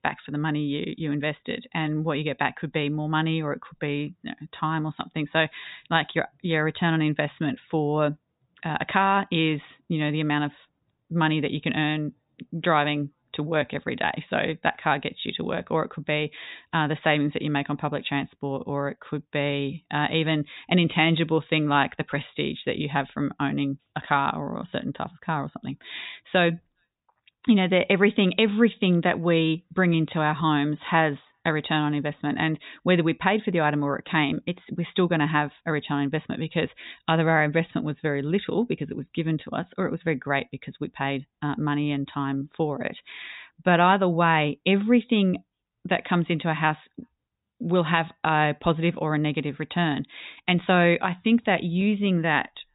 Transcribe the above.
back for the money you you invested, and what you get back could be more money or it could be you know, time or something. So, like your your return on investment for uh, a car is you know the amount of Money that you can earn driving to work every day. So that car gets you to work, or it could be uh, the savings that you make on public transport, or it could be uh, even an intangible thing like the prestige that you have from owning a car or a certain type of car or something. So you know that everything everything that we bring into our homes has a return on investment and whether we paid for the item or it came it's we're still going to have a return on investment because either our investment was very little because it was given to us or it was very great because we paid uh, money and time for it but either way everything that comes into a house will have a positive or a negative return and so i think that using that